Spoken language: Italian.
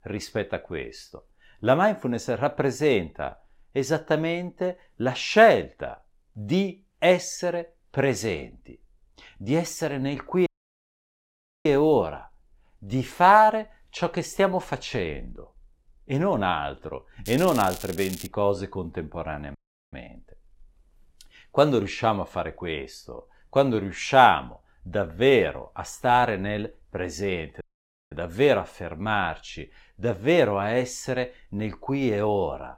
rispetto a questo. La mindfulness rappresenta esattamente la scelta di essere presenti, di essere nel qui e ora, di fare ciò che stiamo facendo e non altro e non altre 20 cose contemporaneamente. Quando riusciamo a fare questo, quando riusciamo davvero a stare nel presente, davvero a fermarci, davvero a essere nel qui e ora,